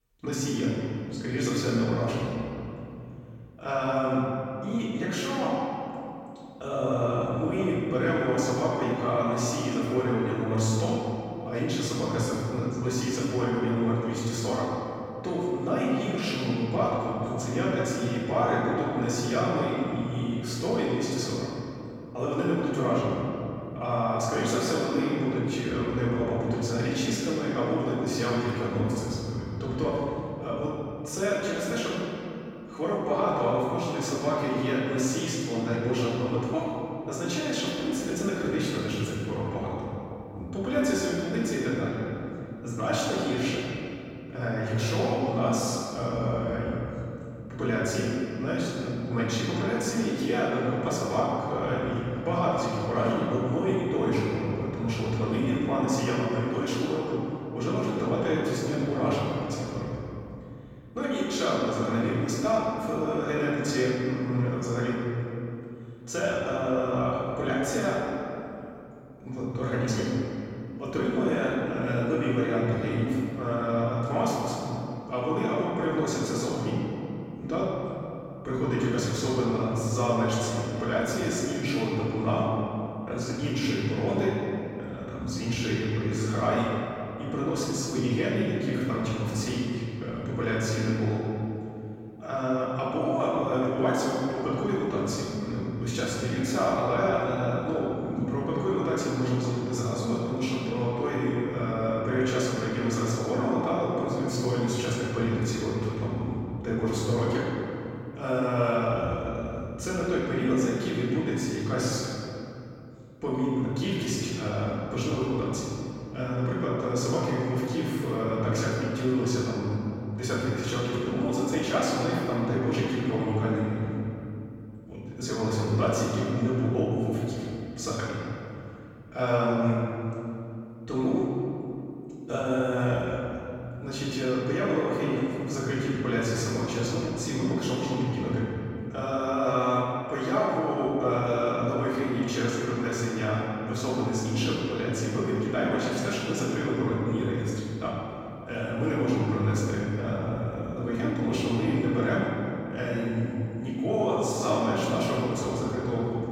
Носієм, Скоріше за все, не уражене. Е, і якщо е, ми беремо собаку, яка носіє захворювання номер 100, а інша собака носіє захворювання номер 240 то в найгіршому випадку цуценята цієї пари будуть носіями і 100, і 240. Але вони не будуть ураженими. А скоріш за все, вони будуть вони або будуть взагалі чистими, або будуть носіями тільки одного з цих захворювань. Тобто, от це через те, що хвороб багато, але в кожної собаки є носійство, дай Боже, одного-двох, означає, що, в принципі, це не критично те, що цих хвороб багато. Популяція собі плодиться і так далі. Значно гірше. Якщо у нас в популяції, знаєш, в меншій популяції є група собак, багато з яких уражені одної і тої хворобою, тому що от вони, два насія одної і тої ж хвороби, вже можуть давати цуценят уражених по цій хворобі. Ну і ще одна закономірність та в генетиці взагалі, це популяція організмів. Отримує е, нові варіанти генів е, двома способами, а вони або привносяться зовні, да, приходить якась особина за меж цієї популяції, з іншого табуна, з іншої породи, е, там, з іншої якоїсь зграї, і приносить свої гени, яких там типу, в цій е, популяції не було. Або відбуваються випадкові мутації. Вони весь час стаються, але ну про випадкові мутації ми можемо забути зразу, тому що про той період часу, про який ми зараз говоримо, та про звідствовання сучасних порідаців, от, там, дай Боже, 100 років, це не той період, за який відбудеться якась помітна кількість важливих мутацій. Наприклад, собаки від вовків таксяк відділилися там. Десятки тисяч років тому за цей час у них там дай Боже кілька унікальних генів. От, з'явилися мутації, яких не було у вовків взагалі. Е-м, тому е-м, значить, появу нових генів в закритій популяції собак через мутації ми поки що можемо відкинути. Е-м, появу е-м, нових генів через привнесення особини з іншої популяції ми відкидаємо через те, що ми закрили породний реєстр. Так? Ми не можемо принести е, новий ген, тому що ми не беремо нікого за меж нашого цього закритого клубу.